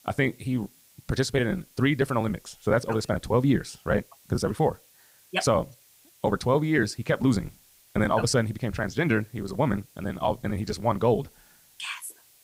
I think he. Participated in three different Olympics, so that's over okay. the span of twelve years, right? Because it's every four. Yeah. So over twelve years, he kept losing, and then all okay. of a sudden, he became transgender. He was a woman, and then all and then he just won gold. Yes.